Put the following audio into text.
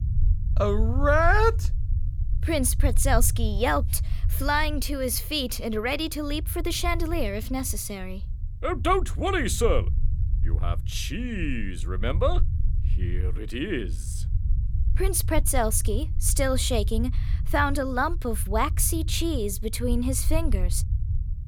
A rat? Prince Pretzelski yelped, flying to his feet and ready to leap for the chandelier if necessary. Oh, don't worry, sir. You have cheese, remember? Here it is. Prince Pretzelski, still shaking, found a lump of waxy cheese between his fingers.